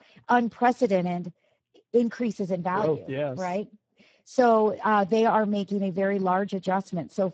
unprecedented increases in value. Whoa, yes. Right. So, uh, they are making a very large adjustment. So,